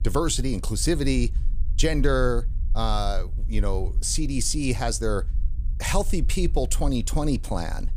diversity, inclusivity, gender. Uh, you know, CDC has their Healthy People 2020 plan.